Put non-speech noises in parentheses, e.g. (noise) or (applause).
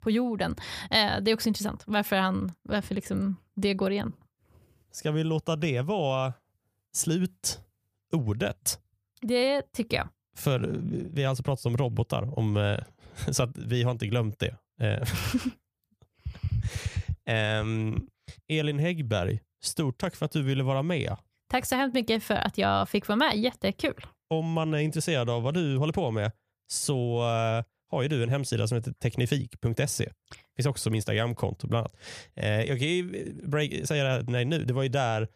på jorden. Eh, det är också intressant varför, han, varför liksom det går igen. Ska vi låta det vara slutordet? Det tycker jag. För Vi har alltså pratat om robotar, om, så att vi har inte glömt det. (laughs) um, Elin Häggberg, stort tack för att du ville vara med. Tack så hemskt mycket för att jag fick vara med. Jättekul. Om man är intresserad av vad du håller på med så har ju du en hemsida som heter Teknifik.se. Det finns också min Instagramkonto bland annat. Jag uh, kan okay, säga jag nu, det var ju där